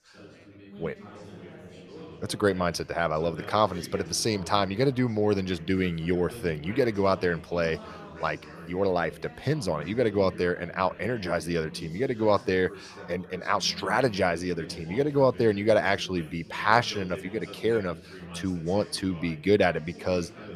win that's a great mindset to have i love the confidence but at the same time you got to do more than just doing your thing you got to go out there and play like your life depends on it you got to go out there and out energize the other team you got to go out there and and out strategize the other team you got to go out there and you got to actually be passionate enough you got to care enough to want to be good at it because